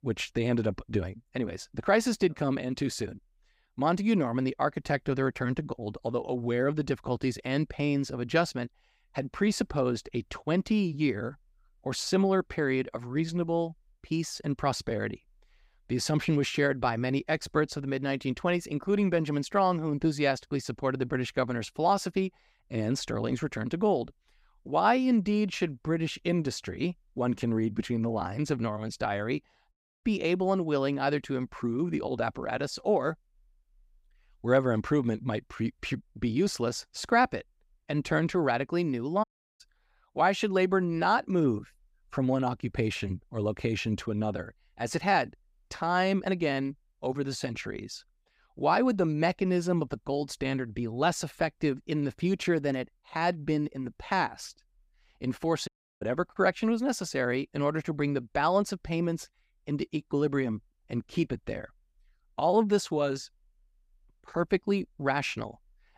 which they ended up doing. Anyways, the crisis did come and too soon. Montague Norman, the architect of the return to gold, although aware of the difficulties and pains of adjustment, had presupposed a 20 year or similar period of reasonable peace and prosperity. The assumption was shared by many experts of the mid 1920s, including Benjamin Strong, who enthusiastically supported the British governor's philosophy and Sterling's return to gold. Why, indeed, should British industry, one can read between the lines of Norman's diary, be able and willing either to improve the old apparatus or, wherever improvement might pre- pre- be useless, scrap it and turn to radically new lines? Why should labor not move from one occupation or location to another as it had? Time and again over the centuries. Why would the mechanism of the gold standard be less effective in the future than it had been in the past, enforcing whatever correction was necessary in order to bring the balance of payments into equilibrium and keep it there? All of this was perfectly rational,